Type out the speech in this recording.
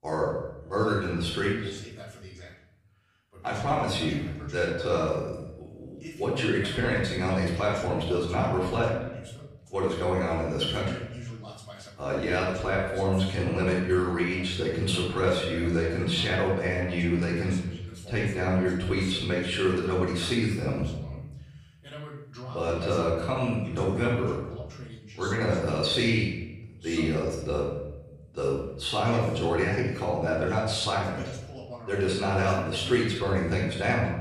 are murdered in the streets. I promise you that uh, what you're experiencing on these platforms does not reflect what is going on in this country. Uh, yeah, the platforms can limit your reach. They can suppress you. They can shadow ban you. They can take down your tweets and make sure that nobody sees them. But uh, come November, we're going to uh, see the, uh, the, the silent majority. I hate to call them that, they're not silent. They're just not out in the streets burning things down